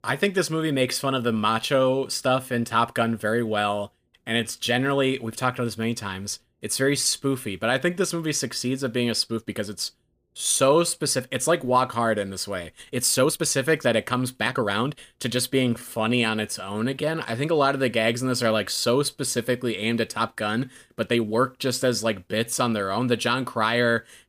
I think this movie makes fun of the macho stuff in top Gun very well, and it's generally we've talked about this many times, it's very spoofy, but I think this movie succeeds at being a spoof because it's so specific. It's like Walk Hard in this way. It's so specific that it comes back around to just being funny on its own again. I think a lot of the gags in this are like so specifically aimed at Top Gun, but they work just as like bits on their own. The John Cryer